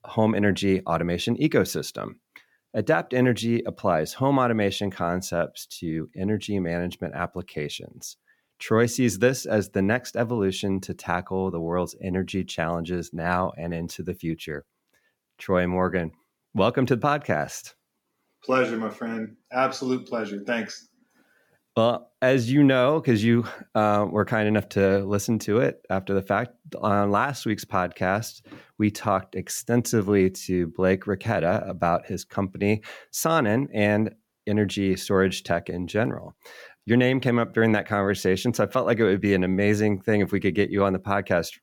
home energy automation ecosystem adapt energy applies home automation concepts to energy management applications troy sees this as the next evolution to tackle the world's energy challenges now and into the future troy morgan welcome to the podcast pleasure my friend absolute pleasure thanks well, as you know, because you uh, were kind enough to listen to it after the fact, on last week's podcast, we talked extensively to Blake Riquetta about his company, Sonnen, and energy storage tech in general. Your name came up during that conversation. So I felt like it would be an amazing thing if we could get you on the podcast